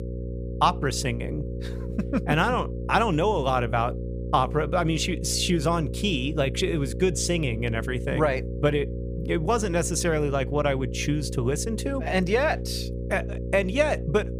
opera singing and i don't i don't know a lot about Opera. I mean, she she was on key, like she, it was good singing and everything, right? But it it wasn't necessarily like what I would choose to listen to. And yet, uh, and yet, but